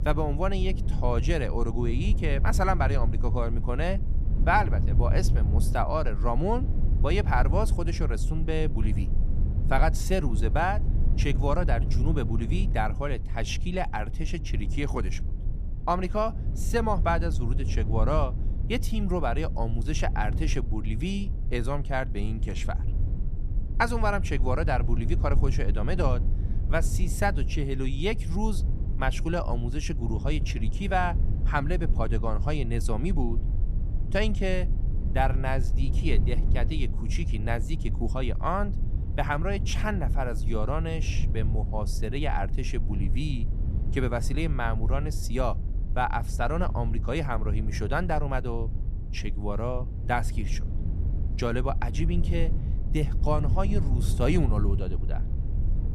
و به عنوان یک تاجر ارگوئی که مثلا برای آمریکا کار میکنه و البته با اسم مستعار رامون با یه پرواز خودش رسوند به بولیوی فقط سه روز بعد چگوارا در جنوب بولیوی در حال تشکیل ارتش چریکی خودش بود آمریکا سه ماه بعد از ورود چگوارا یه تیم رو برای آموزش ارتش بولیوی اعزام کرد به این کشور از اونورم چگوارا در بولیوی کار خودش رو ادامه داد و 341 روز مشغول آموزش گروه های چریکی و حمله به پادگان های نظامی بود تا اینکه در نزدیکی دهکده کوچیکی نزدیک کوههای آند به همراه چند نفر از یارانش به محاصره ارتش بولیوی که به وسیله ماموران سیاه و افسران آمریکایی همراهی می‌شدند در اومد و چگوارا دستگیر شد. جالب و عجیب اینکه دهقان‌های روستایی اون‌ها داده بودند.